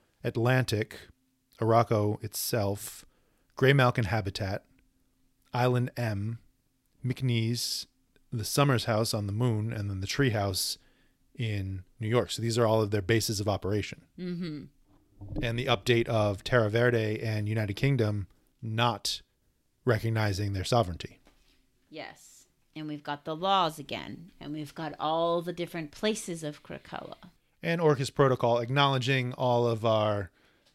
Atlantic, Araco itself, Grey Malkin habitat, Island M, McNeese, the Summers House on the moon, and then the tree house in New York. So these are all of their bases of operation. Mm-hmm. And the update of Terra Verde and United Kingdom not recognizing their sovereignty. Yes, and we've got the laws again, and we've got all the different places of Krakoa. And Orcus protocol acknowledging all of our